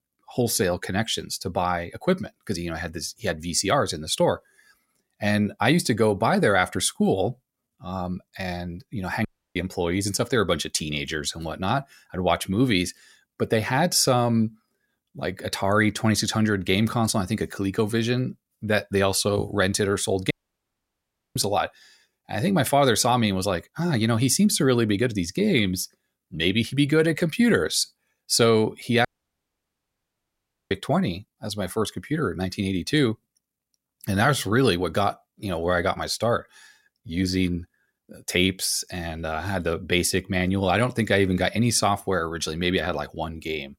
wholesale connections to buy equipment because you know he had this he had vcrs in the store and i used to go by there after school um, and you know hang the employees and stuff they were a bunch of teenagers and whatnot i'd watch movies but they had some like Atari 2600 game console, I think a ColecoVision that they also rented or sold games. games a lot. I think my father saw me and was like, ah, you know, he seems to really be good at these games. Maybe he'd be good at computers. So he actually VIC 20 as my first computer in 1982. And that's really what got, you know, where I got my start using uh, tapes and uh, had the basic manual. I don't think I even got any software originally. Maybe I had like one game.